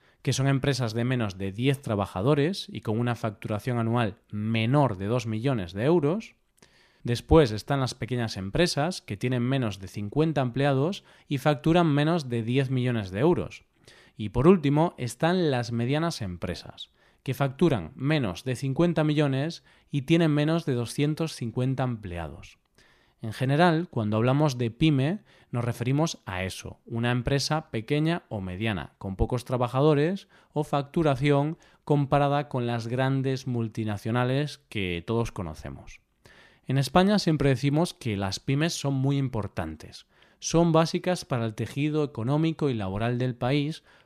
que son empresas de menos de 10 trabajadores y con una facturación anual menor de 2 millones de euros. Después están las pequeñas empresas, que tienen menos de 50 empleados y facturan menos de 10 millones de euros. Y por último están las medianas empresas, que facturan menos de 50 millones y tienen menos de 250 empleados. En general, cuando hablamos de pyme, nos referimos a eso, una empresa pequeña o mediana, con pocos trabajadores o facturación comparada con las grandes multinacionales que todos conocemos. En España siempre decimos que las pymes son muy importantes. Son básicas para el tejido económico y laboral del país